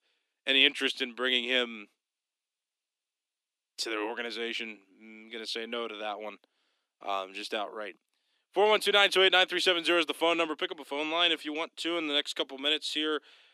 any interest in bringing him to their organization. I'm going to say no to that one um, just outright. Four one two nine two eight nine three seven zero is the phone number. Pick up a phone line if you want to in the next couple minutes here.